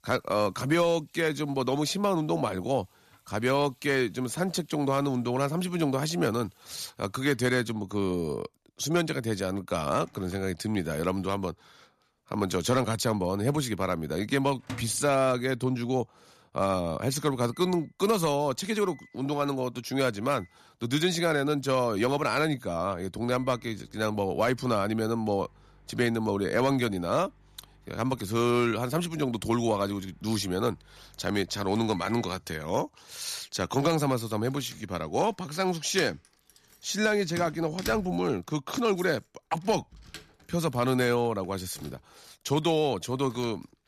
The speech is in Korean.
가어 가볍게 좀뭐 너무 심한 운동 말고 가볍게 좀 산책 정도 하는 운동을 한 30분 정도 하시면은, 아, 그게 되려 좀 그, 수면제가 되지 않을까, 그런 생각이 듭니다. 여러분도 한번, 한번 저, 저랑 같이 한번 해보시기 바랍니다. 이게 뭐, 비싸게 돈 주고, 아, 헬스컵을 가서 끊, 끊어서 체계적으로 운동하는 것도 중요하지만, 또 늦은 시간에는 저, 영업을 안 하니까, 동네 한 바퀴 그냥 뭐, 와이프나 아니면은 뭐, 집에 있는 뭐, 우리 애완견이나, 한 바퀴 한 30분 정도 돌고 와가지고 누우시면은, 잠이 잘 오는 건 많은 것 같아요. 자, 건강 삼아서 한번 해보시기 바라고. 박상숙 씨, 신랑이 제가 아끼는 화장품을 그큰 얼굴에 뻑뻑 펴서 바르네요. 라고 하셨습니다. 저도, 저도 그,